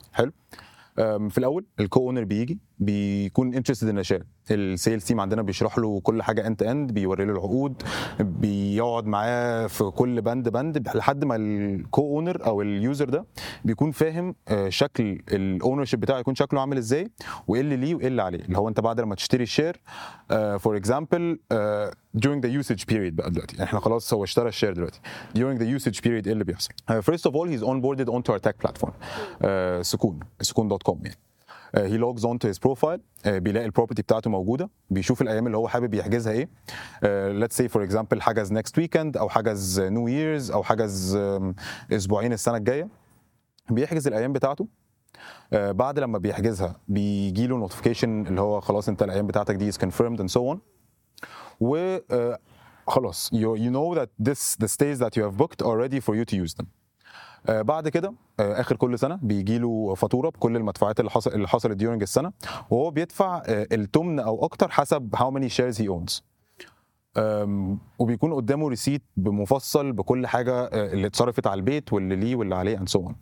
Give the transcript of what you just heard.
حلو في الاول الكو اونر بيجي بيكون انترستد ان السيل السيلز تيم عندنا بيشرح له كل حاجه انت اند بيوري له العقود بيقعد معاه في كل بند بند لحد ما الكو اونر او اليوزر ده بيكون فاهم شكل الاونر بتاعه يكون شكله عامل ازاي وايه اللي ليه وايه اللي عليه اللي هو انت بعد ما تشتري الشير فور uh, اكزامبل، uh, during the usage period بقى دلوقتي، احنا خلاص هو اشترى الشير دلوقتي. during the usage period ايه اللي بيحصل؟ uh, first of all he's onboarded onto our tech platform uh, سكون سكون دوت كوم يعني. Uh, he logs onto his profile uh, بيلاقي البروبرتي بتاعته موجودة، بيشوف الأيام اللي هو حابب يحجزها إيه. Uh, let's say for example حجز next weekend أو حجز new year's أو حجز أسبوعين السنة الجاية. بيحجز الأيام بتاعته. بعد لما بيحجزها بيجي له نوتيفيكيشن اللي هو خلاص انت الايام بتاعتك دي از كونفيرمد اند سو اون و خلاص يو يو نو ذات ذس ذا ستايز ذات يو هاف بوكت اوريدي فور يو تو يوز بعد كده اخر كل سنه بيجي له فاتوره بكل المدفوعات اللي حصل اللي حصلت ديورنج السنه وهو بيدفع الثمن او اكتر حسب هاو ماني شيرز هي اونز وبيكون قدامه ريسيت بمفصل بكل حاجه اللي اتصرفت على البيت واللي ليه واللي عليه اند سو